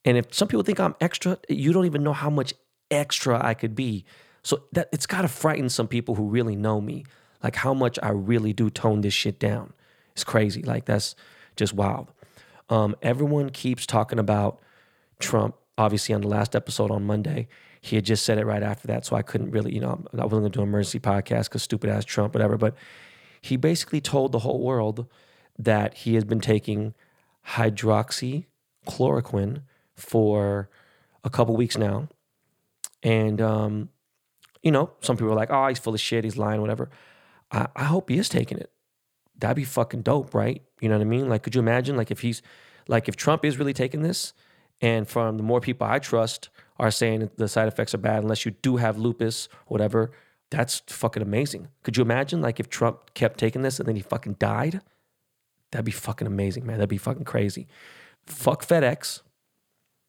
and if some people think I'm extra, you don't even know how much extra I could be. So that it's gotta frighten some people who really know me, like how much I really do tone this shit down. It's crazy, like that's just wild. Um, everyone keeps talking about Trump. Obviously, on the last episode on Monday, he had just said it right after that, so I couldn't really, you know, I'm not willing to do an emergency podcast because stupid ass Trump, whatever. But he basically told the whole world. That he has been taking hydroxychloroquine for a couple of weeks now, and um, you know, some people are like, "Oh, he's full of shit. He's lying, whatever." I-, I hope he is taking it. That'd be fucking dope, right? You know what I mean? Like, could you imagine? Like, if he's, like, if Trump is really taking this, and from the more people I trust are saying the side effects are bad, unless you do have lupus, whatever, that's fucking amazing. Could you imagine? Like, if Trump kept taking this and then he fucking died. That'd be fucking amazing, man. That'd be fucking crazy. Fuck FedEx.